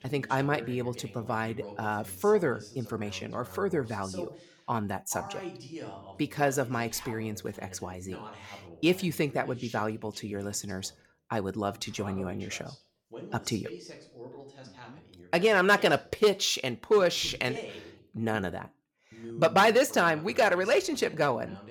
i think i might be able to provide uh, further information or further value on that subject because of my experience with xyz if you think that would be valuable to your listeners i would love to join you on your show up to you Mm-hmm. again i'm not going to pitch and push and none of that but by this time we got a relationship going